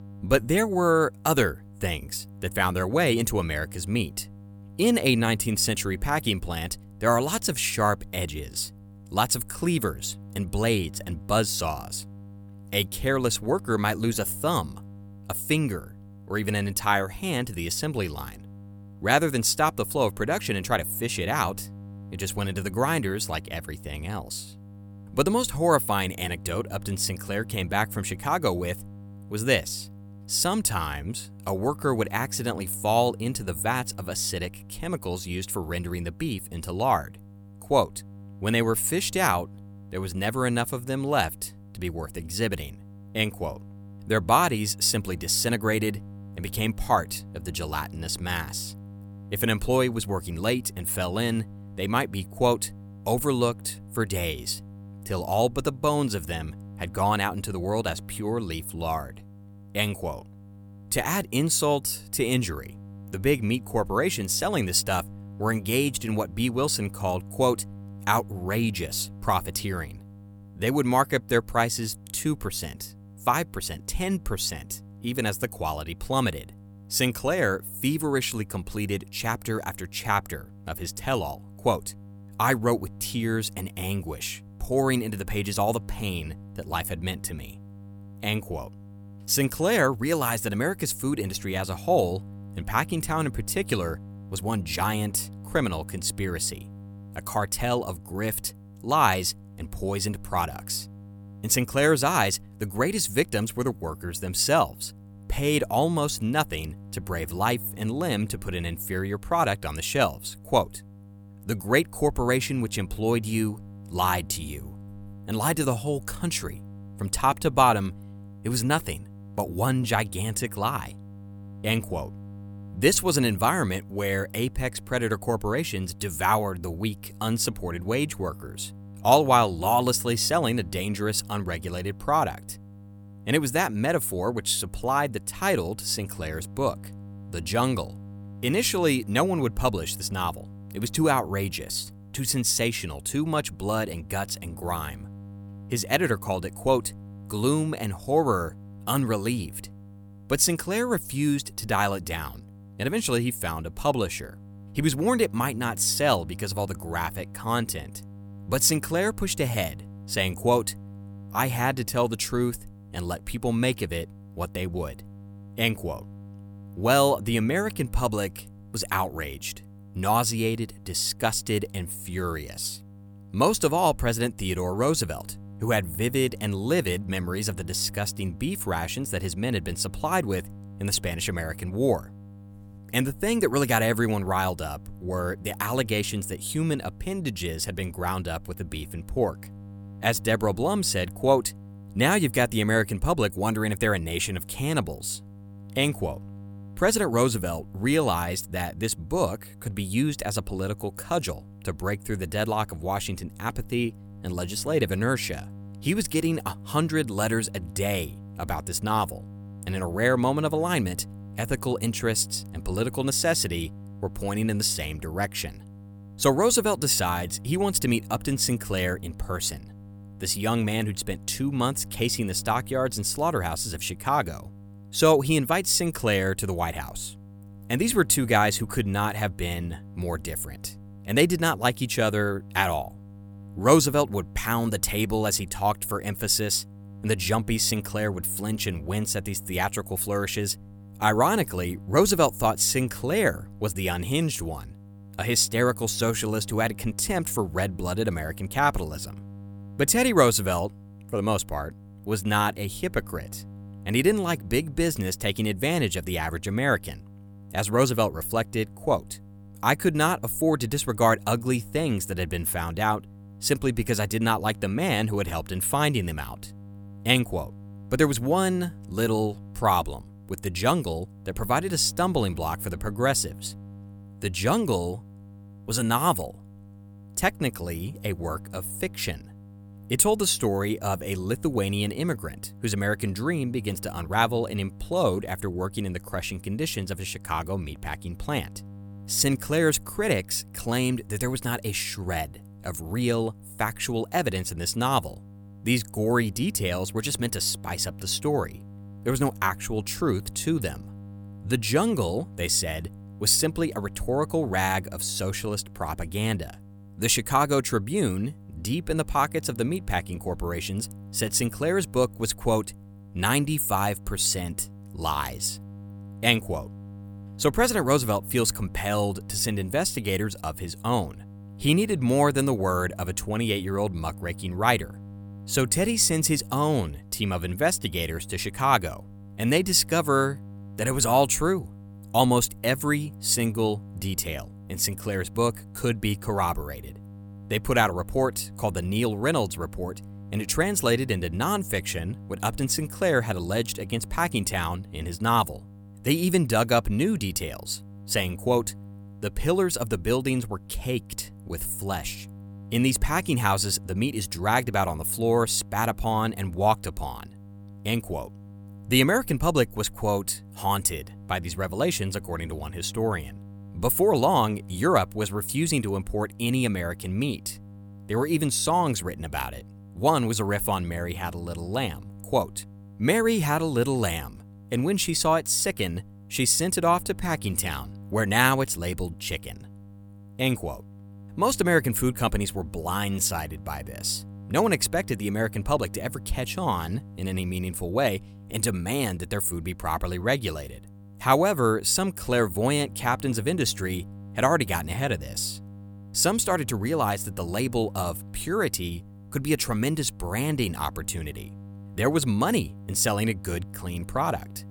But there were other things that found their way into America's meat in a 19th century packing plant there are lots of sharp edges, lots of cleavers and blades and buzz saws. a careless worker might lose a thumb, a finger, or even an entire hand to the assembly line. rather than stop the flow of production and try to fish it out, it just went into the grinders like everything else. but the most horrifying anecdote upton sinclair came back from chicago with was this. Sometimes a worker would accidentally fall into the vats of acidic chemicals used for rendering the beef into lard. Quote, (When they were fished out, there was never enough of them left to be worth exhibiting.) End quote. Their bodies simply disintegrated and became part of the gelatinous mass. If an employee was working late and fell in, they might be, quote, overlooked for days, till all but the bones of them had gone out into the world as pure leaf lard. End quote. To add insult to injury, the big meat corporations selling this stuff were engaged in what B. Wilson called quote, outrageous profiteering. They would mark up their prices 2%, 5%, 10%, even as the quality plummeted. Sinclair feverishly completed chapter after chapter of his tell all I wrote with tears and anguish, pouring into the pages all the pain that life had meant to me. End quote. Sinclair realized that America's food industry as a whole, and Packingtown in particular, was one giant criminal conspiracy, a cartel of grift, lies, and poisoned products. In Sinclair's eyes, the greatest victims were the workers themselves, paid almost nothing to brave life and limb to put an inferior product on the shelves. "Quote: The great corporation which employed you lied to you and lied to the whole country. From top to bottom, it was nothing" But one gigantic lie. End quote. This was an environment where apex predator corporations devoured the weak, unsupported wage workers, all while lawlessly selling a dangerous, unregulated product. And it was that metaphor which supplied the title to Sinclair's book, The Jungle. Initially, no one would publish this novel. It was too outrageous, too sensational, too much blood and guts and grime. His editor called it quote, gloom and horror unrelieved but sinclair refused to dial it down and eventually he found a publisher he was warned it might not sell because of all the graphic content but sinclair pushed ahead saying quote i had to tell the truth and let people make of it what they would end quote well the american public was outraged nauseated disgusted and furious most of all president theodore roosevelt who had vivid and livid memories of the disgusting beef rations that his men had been supplied with in the spanish-american war. and the thing that really got everyone riled up were the allegations that human appendages had been ground up with the beef and pork as deborah blum said quote now you've got the american public wondering if they're a nation of cannibals End quote president roosevelt realized that this book could be used as a political cudgel to break through the deadlock of washington apathy and legislative inertia. He was getting a hundred letters a day about this novel, and in a rare moment of alignment, ethical interests and political necessity were pointing in the same direction. So Roosevelt decides he wants to meet Upton Sinclair in person, this young man who'd spent two months casing the stockyards and slaughterhouses of Chicago. So he invites Sinclair to the White House. And these were two guys who could not have been more different, and they did not like each other at all. Roosevelt would pound the table as he talked for emphasis, and the jumpy Sinclair would flinch and wince at these theatrical flourishes. Ironically, Roosevelt thought Sinclair was the unhinged one, a hysterical socialist who had a contempt for red blooded American capitalism. But Teddy Roosevelt, for the most part, was not a hypocrite, and he didn't like big business taking advantage of the average American. As Roosevelt reflected, quote, I could not afford to disregard ugly things that had been found out. Simply because I did not like the man who had helped in finding them out. End quote. But there was one little problem with The Jungle that provided a stumbling block for the progressives. The Jungle was a novel, technically a work of fiction. It told the story of a Lithuanian immigrant whose American dream begins to unravel and implode after working in the crushing conditions of a Chicago meatpacking plant. Sinclair's critics claimed that there was not a shred. Of real, factual evidence in this novel. These gory details were just meant to spice up the story. There was no actual truth to them. The Jungle, they said, was simply a rhetorical rag of socialist propaganda. The Chicago Tribune, deep in the pockets of the meatpacking corporations, said Sinclair's book was, quote, 95% lies, end quote. So President Roosevelt feels compelled to send investigators of his own. He needed more than the word of a 28 year old muckraking writer. So Teddy sends his own team of investigators to Chicago, and they discover that it was all true. Almost every single detail in Sinclair's book could be corroborated. They put out a report called the Neil Reynolds Report, and it translated into nonfiction what Upton Sinclair had alleged against Packingtown in his novel. They even dug up new details, saying, quote, the pillars of the buildings were caked with flesh. In these packing houses, the meat is dragged about on the floor, spat upon, and walked upon. End quote. The American public was, quote, haunted by these revelations, according to one historian. Before long, Europe was refusing to import any American meat. There were even songs written about it. One was a riff on Mary Had a Little Lamb, quote, Mary Had a Little Lamb, and when she saw it sicken, she sent it off to Packingtown, where now it's labeled chicken. End quote. Most American food companies were blindsided by this. No one expected the American public to ever catch on in any meaningful way and demand that their food be properly regulated. However, some clairvoyant captains of industry had already gotten ahead of this. Some started to realize that the label of purity could be a tremendous branding opportunity. There was money in selling a good, clean product.